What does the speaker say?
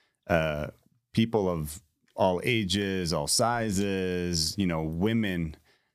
Uh, people of all ages, all sizes, you know, women.